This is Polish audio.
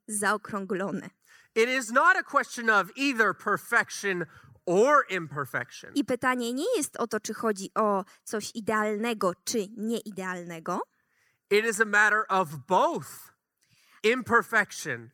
zaokrąglone. It is not a question of either perfection or I pytanie nie jest o to, czy chodzi o coś idealnego, czy nieidealnego. It jest a matter of both imperfection